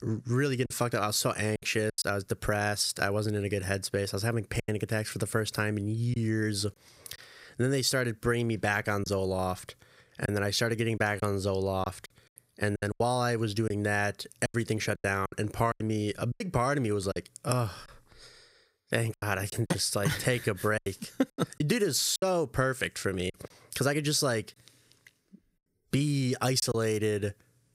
really getting fucked up. I was so anxious. I was depressed. I wasn't in a good headspace. I was having panic attacks for the first time in years. And then they started bringing me back on Zoloft. And then I started getting back on Zoloft. And then while I was doing that, everything shut down. And part of me, a big part of me was like, oh, thank God. I can just like take a break. It did is so perfect for me. Cause I could just like, be isolated